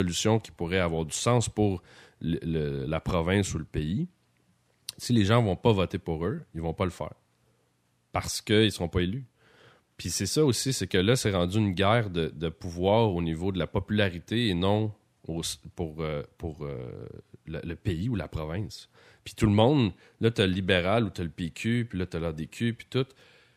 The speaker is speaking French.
qui pourrait avoir du sens pour le, le, la province ou le pays, si les gens vont pas voter pour eux, ils vont pas le faire. Parce qu'ils seront pas élus. Puis c'est ça aussi, c'est que là, c'est rendu une guerre de, de pouvoir au niveau de la popularité et non au, pour, pour, pour le, le pays ou la province. Puis tout le monde, là, t'as le libéral ou t'as le PQ, pis là, t'as l'ADQ, pis tout.